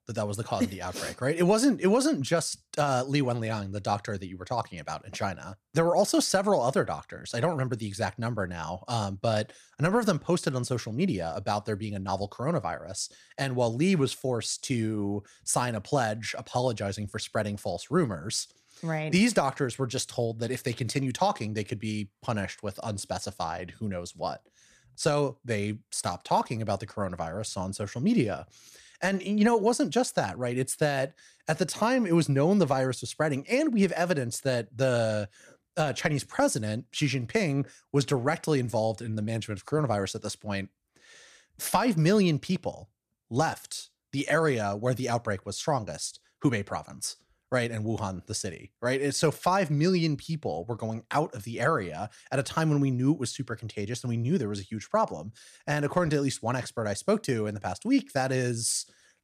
that that was the cause of the outbreak, right? It wasn't. It wasn't just uh, Li Wenliang, the doctor that you were talking about in China. There were also several other doctors. I don't remember the exact number now, um, but a number of them posted on social media about there being a novel coronavirus. And while Li was forced to sign a pledge apologizing for spreading false rumors, right? These doctors were just told that if they continue talking, they could be punished with unspecified. Who knows what? So they stopped talking about the coronavirus on social media. And, you know, it wasn't just that, right? It's that at the time it was known the virus was spreading, and we have evidence that the uh, Chinese president, Xi Jinping, was directly involved in the management of coronavirus at this point. Five million people left the area where the outbreak was strongest, Hubei province. Right and Wuhan, the city, right. And so five million people were going out of the area at a time when we knew it was super contagious and we knew there was a huge problem. And according to at least one expert I spoke to in the past week, that is